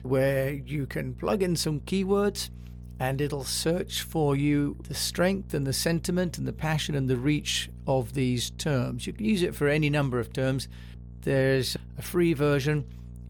where you can plug in some keywords. And it'll search for you the strength and the sentiment and the passion and the reach of these terms. You can use it for any number of terms. There's a free version.